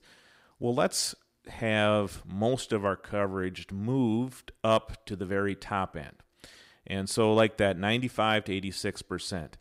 well, let's have most of our coverage moved up to the very top end. And so, like that 95 to 86 uh, percent.